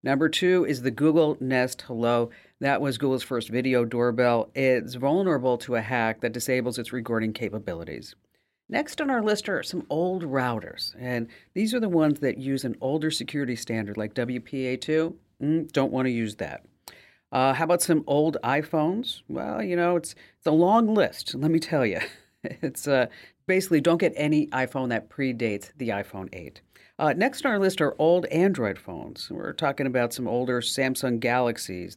number two is the google nest hello that was google's first video doorbell it's vulnerable to a hack that disables its recording capabilities next on our list are some old routers and these are the ones that use an older security standard like wpa2 mm, don't want to use that uh, how about some old iphones well you know it's, it's a long list let me tell you it's uh, basically don't get any iphone that predates the iphone 8 uh, next on our list are old android phones we're talking about some older samsung galaxies